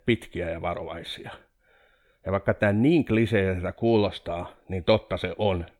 pitkiä ja varovaisia. Ja vaikka tämä niin kliseerä kuulostaa, niin totta se on,